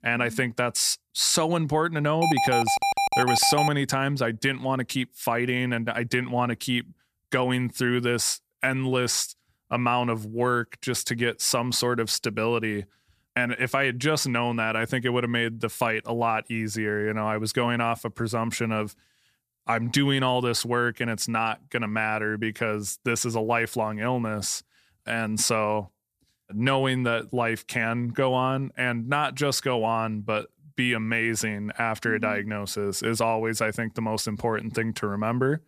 And I think that's so important to know because there was so many times I didn't want to keep fighting and I didn't want to keep going through this endless amount of work just to get some sort of stability. And if I had just known that, I think it would have made the fight a lot easier, you know. I was going off a presumption of I'm doing all this work and it's not going to matter because this is a lifelong illness. And so, knowing that life can go on and not just go on, but be amazing after a mm-hmm. diagnosis is always, I think, the most important thing to remember.